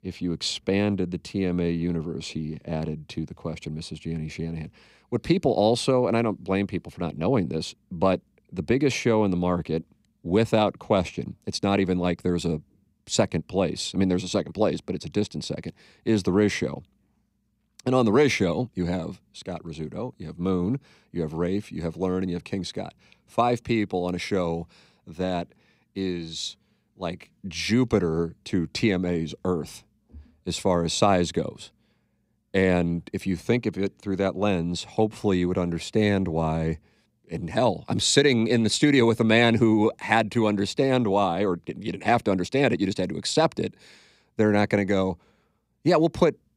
If you expanded the TMA universe, he added to the question, Mrs. Janie Shanahan. Would people also, and I don't blame people for not knowing this, but the biggest show in the market, without question, it's not even like there's a second place. I mean, there's a second place, but it's a distant second, is The Riz Show. And on the Ray Show, you have Scott Rizzuto, you have Moon, you have Rafe, you have Learn, and you have King Scott. Five people on a show that is like Jupiter to TMA's Earth as far as size goes. And if you think of it through that lens, hopefully you would understand why. In hell, I'm sitting in the studio with a man who had to understand why, or you didn't have to understand it. You just had to accept it. They're not going to go. Yeah, we'll put.